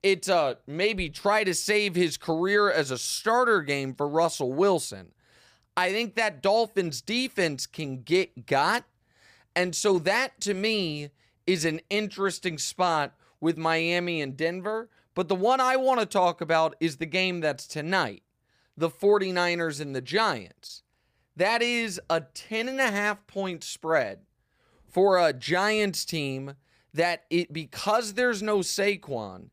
It's a uh, maybe try to save his career as a starter game for Russell Wilson. I think that Dolphins defense can get got. And so that to me is an interesting spot with Miami and Denver. But the one I want to talk about is the game that's tonight the 49ers and the Giants. That is a 10.5 point spread for a giants team that it because there's no Saquon